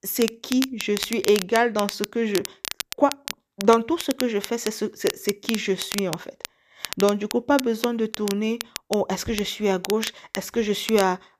c'est qui je suis égal dans ce que je... Quoi, dans tout ce que je fais, c'est, ce, c'est, c'est qui je suis en fait. Donc du coup, pas besoin de tourner. Oh, Est-ce que je suis à gauche Est-ce que je suis à,